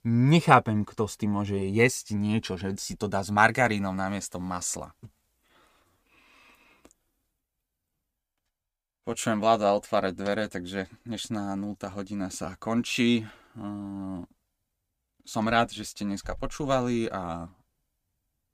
nechápem, kto s tým môže jesť niečo, že si to dá s margarínom namiesto masla. Počujem vláda otvárať dvere, takže dnešná 0 hodina sa končí. Som rád, že ste dneska počúvali a